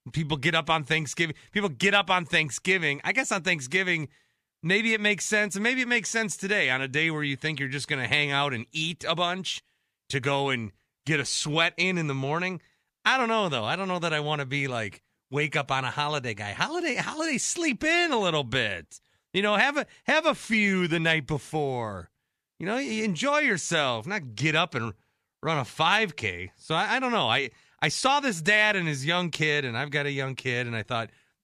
people get up on thanksgiving people get up on thanksgiving i guess on thanksgiving Maybe it makes sense, and maybe it makes sense today on a day where you think you're just going to hang out and eat a bunch to go and get a sweat in in the morning. I don't know though. I don't know that I want to be like wake up on a holiday, guy. Holiday, holiday, sleep in a little bit. You know, have a have a few the night before. You know, enjoy yourself, not get up and run a five k. So I, I don't know. I I saw this dad and his young kid, and I've got a young kid, and I thought